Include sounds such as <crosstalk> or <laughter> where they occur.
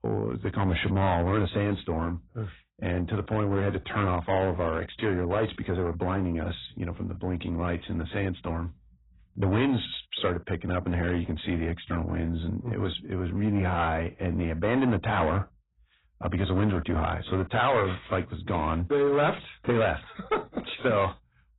oh, they call them a shamal, we're in a sandstorm. Mm. And to the point where we had to turn off all of our exterior lights because they were blinding us, you know, from the blinking lights in the sandstorm. The winds started picking up in the You can see the external winds. And mm-hmm. it was it was really high. And they abandoned the tower uh, because the winds were too high. So the tower, like, was gone. <laughs> they left? They left. <laughs> so